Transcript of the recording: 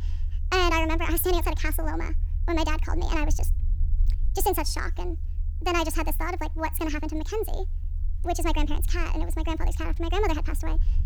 And I remember I was standing outside of Castle Loma when my dad called me and I was just just in such shock. And then I just had this thought of like what's gonna happen to Mackenzie, which is my grandparents' cat, and it was my grandfather's cat after my grandmother had passed away.